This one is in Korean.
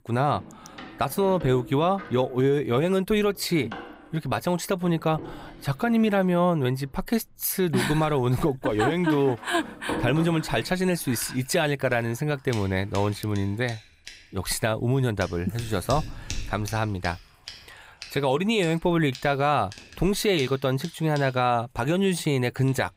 나선노어 배우기와 여, 여, 여행은 또 이렇지 이렇게 맞장구치다 보니까 작가님이라면 왠지 팟캐스트 녹음하러 오는 것과 여행도 닮은 점을 잘 찾아낼 수 있, 있지 않을까라는 생각 때문에 넣은 질문인데 역시나 우문연답을 해주셔서 감사합니다. 제가 어린이 여행법을 읽다가 동시에 읽었던 책 중에 하나가 박연준 시인의 근작